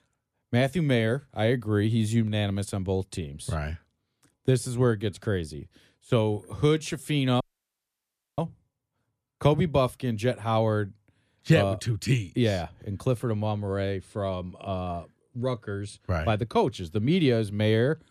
Matthew Mayer, I agree. He's unanimous on both teams. Right. This is where it gets crazy. So, Hood, Shafino, Kobe Buffkin, Jet Howard. Jet yeah, uh, with two T's. Yeah, and Clifford Amomare from uh, Rutgers right. by the coaches. The media is Mayer,